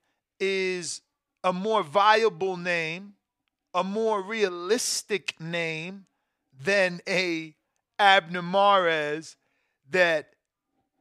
is a more viable name, a more realistic name than a Abner Mares. That